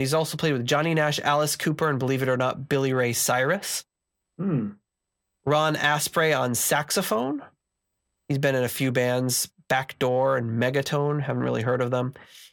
he's also played with Johnny Nash, Alice Cooper, and believe it or not, Billy Ray Cyrus. Hmm. Ron Asprey on saxophone. He's been in a few bands: Backdoor and Megatone. Haven't really heard of them.